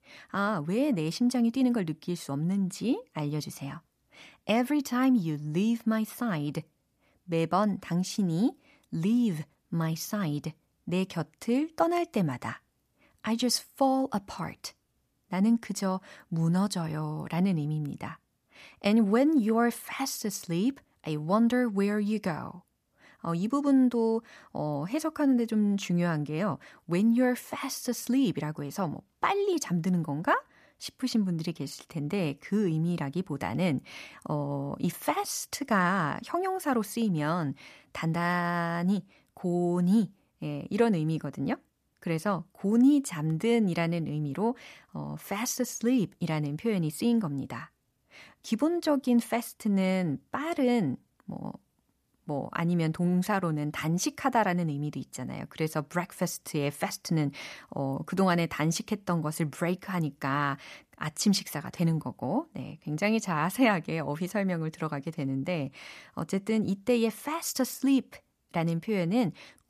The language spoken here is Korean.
아, 왜내 심장이 뛰는 걸 느낄 수 없는지 알려주세요. Every time you leave my side. 매번 당신이 leave my side. 내 곁을 떠날 때마다. I just fall apart. 나는 그저 무너져요. 라는 의미입니다. And when you are fast asleep, I wonder where you go. 어, 이 부분도, 어, 해석하는데 좀 중요한 게요. When you're fast asleep 이라고 해서, 뭐, 빨리 잠드는 건가? 싶으신 분들이 계실 텐데, 그 의미라기 보다는, 어, 이 fast 가 형용사로 쓰이면, 단단히, 고니, 예, 이런 의미거든요. 그래서, 고니 잠든 이라는 의미로, 어, fast s l e e p 이라는 표현이 쓰인 겁니다. 기본적인 fast 는 빠른, 뭐, 뭐 아니면 동사로는 단식하다라는 의미도 있잖아요. 그래서 breakfast의 fast는 어, 그동안에 단식했던 것을 break 하니까 아침 식사가 되는 거고, 네 굉장히 자세하게 어휘 설명을 들어가게 되는데 어쨌든 이때의 fast sleep라는 표현은